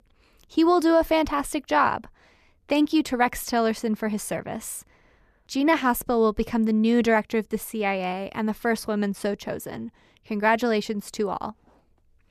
He will do a fantastic job. Thank you to Rex Tillerson for his service. Gina Haspel will become the new director of the CIA and the first woman so chosen. Congratulations to all.